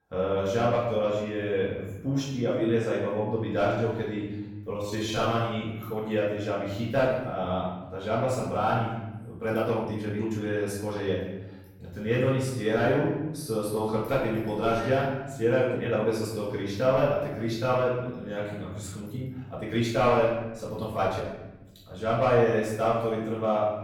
žaba, ktorá žije v púšti a vylieza iba v období dažďov, kedy proste šamani chodia tie žaby chytať a tá žaba sa bráni predátorom tým, že vylučuje z kože jed ten jed oni stierajú z, z toho chrbta, keď ju podraždia, stierajú ten jed a robia sa z toho kryštále a tie kryštále nejakým akože schnutím a tie kryštále sa potom fajčia. A žaba je stav, ktorý trvá